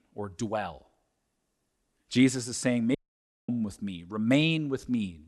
or dwell. Jesus is saying, Make home with me, remain with me,